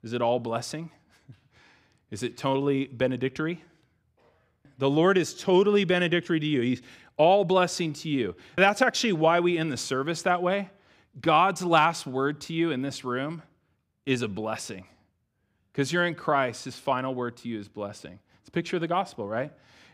Is it all blessing? Is it totally benedictory? The Lord is totally benedictory to you, He's all blessing to you. And that's actually why we end the service that way. God's last word to you in this room is a blessing. Because you're in Christ, His final word to you is blessing. It's a picture of the gospel, right?